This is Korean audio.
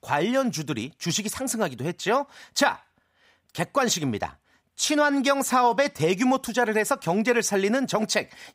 관련주들이 주식이 상승하기도 했죠 자 객관식입니다. 친환경 사업에 대규모 투자를 해서 경제를 살리는 정책